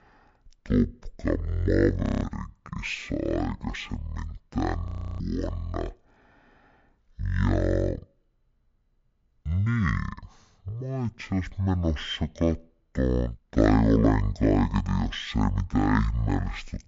Top Gun aikaisemmin tänä vuonna. Ja niin, mä menossa kattoon, tai olen kaiket, jos ei mitä ihmeellistä